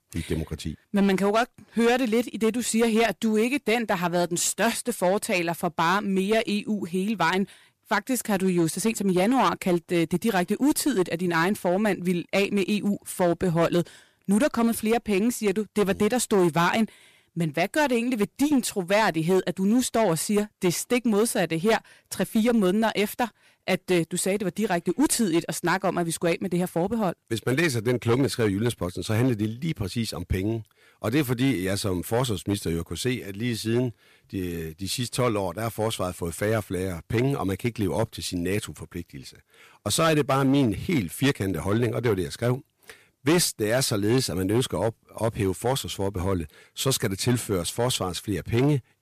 i et demokrati. Men man kan jo godt høre det lidt i det, du siger her, at du er ikke den, der har været den største fortaler for bare mere EU hele vejen. Faktisk har du jo så sent som i januar kaldt det direkte udtidigt, at din egen formand vil af med EU-forbeholdet. Nu er der kommet flere penge, siger du. Det var det, der stod i vejen. Men hvad gør det egentlig ved din troværdighed, at du nu står og siger, det er stik modsatte her, 3 fire måneder efter, at du sagde, at det var direkte utidigt at snakke om, at vi skulle af med det her forbehold? Hvis man læser den klum, jeg skrev i Jyllandsposten, så handler det lige præcis om penge. Og det er fordi, jeg som forsvarsminister jo kunne se, at lige siden de, de sidste 12 år, der har forsvaret fået færre og flere penge, og man kan ikke leve op til sin NATO-forpligtelse. Og så er det bare min helt firkantede holdning, og det var det, jeg skrev, hvis det er således, at man ønsker at op, ophæve forsvarsforbeholdet, så skal det tilføres forsvarets flere penge,